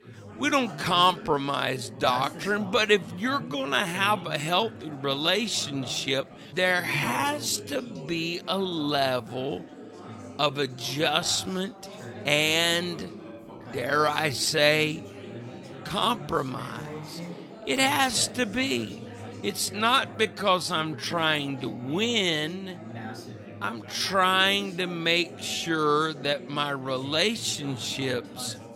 We don't compromise doctrine, but if you're going to have a healthy relationship, there has to be a level of adjustment. And dare I say, compromise. It has to be. It's not because I'm trying to win. I'm trying to make sure that my relationships